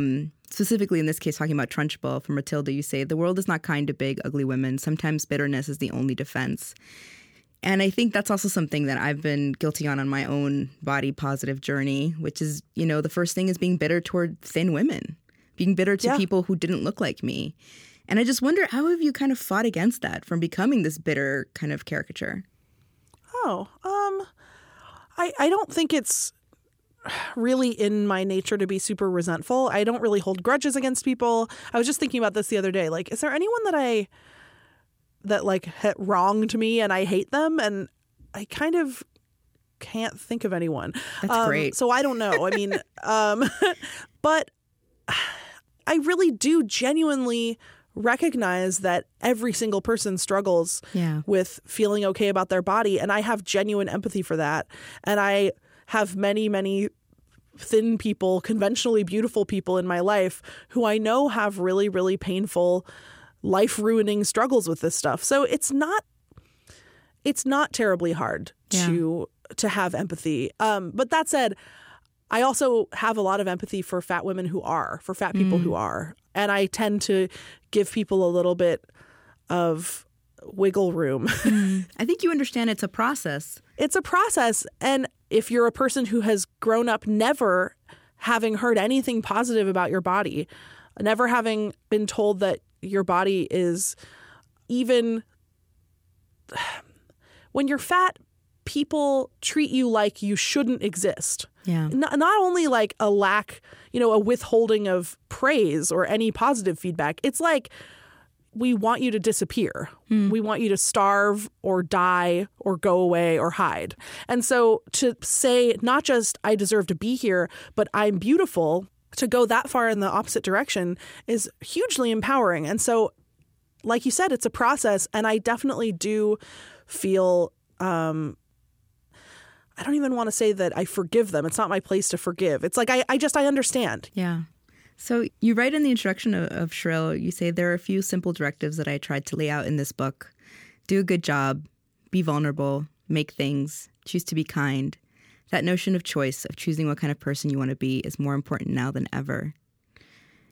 specifically in this case, talking about Trunchbull from Matilda. You say the world is not kind to big, ugly women. Sometimes bitterness is the only defense. And I think that's also something that I've been guilty on on my own body positive journey, which is, you know, the first thing is being bitter toward thin women, being bitter to yeah. people who didn't look like me. And I just wonder how have you kind of fought against that from becoming this bitter kind of caricature? Oh, um I, I don't think it's really in my nature to be super resentful. I don't really hold grudges against people. I was just thinking about this the other day, like is there anyone that I that like hit wronged me and i hate them and i kind of can't think of anyone That's um, great. so i don't know i mean um, but i really do genuinely recognize that every single person struggles yeah. with feeling okay about their body and i have genuine empathy for that and i have many many thin people conventionally beautiful people in my life who i know have really really painful Life ruining struggles with this stuff. So it's not, it's not terribly hard to yeah. to have empathy. Um, but that said, I also have a lot of empathy for fat women who are, for fat people mm. who are, and I tend to give people a little bit of wiggle room. Mm. I think you understand it's a process. it's a process, and if you're a person who has grown up never having heard anything positive about your body, never having been told that. Your body is even when you're fat. People treat you like you shouldn't exist. Yeah, not, not only like a lack, you know, a withholding of praise or any positive feedback. It's like we want you to disappear. Mm. We want you to starve or die or go away or hide. And so to say, not just I deserve to be here, but I'm beautiful. To go that far in the opposite direction is hugely empowering. And so, like you said, it's a process. And I definitely do feel um, I don't even want to say that I forgive them. It's not my place to forgive. It's like I, I just, I understand. Yeah. So, you write in the introduction of, of Shrill, you say there are a few simple directives that I tried to lay out in this book do a good job, be vulnerable, make things, choose to be kind. That notion of choice, of choosing what kind of person you want to be, is more important now than ever.